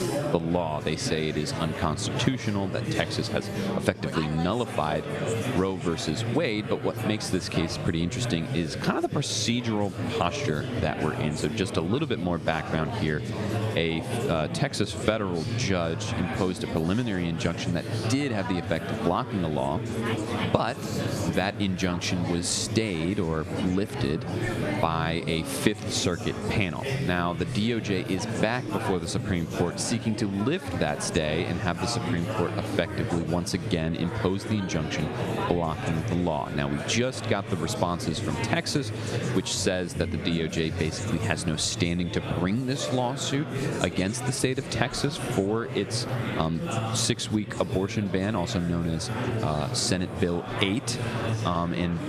the law. They say it is unconstitutional that Texas has effectively nullified Roe versus Wade. But what makes this case pretty interesting is kind of the procedural posture that we're in. So, just a little bit more background here. A uh, Texas federal judge imposed a preliminary injunction that did have the effect of blocking the law, but that injunction was stayed or lifted by a Fifth Circuit panel. Now, the DOJ is back before the Supreme Court seeking to lift that stay and have the Supreme Court effectively once again impose the injunction. Blocking the law. Now, we just got the responses from Texas, which says that the DOJ basically has no standing to bring this lawsuit against the state of Texas for its um, six week abortion ban, also known as uh, Senate Bill 8. Um, and